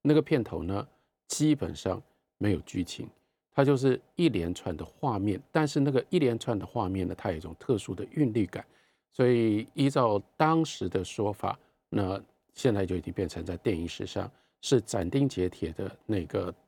那个片头呢，基本上没有剧情，它就是一连串的画面。但是那个一连串的画面呢，它有一种特殊的韵律感。所以依照当时的说法，那现在就已经变成在电影史上是斩钉截铁的那个